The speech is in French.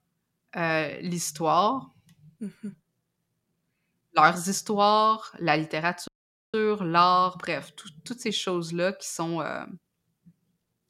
l'histoire, mm-hmm. leurs histoires, la littérature, l'art, bref, tout, toutes ces choses-là qui sont, euh,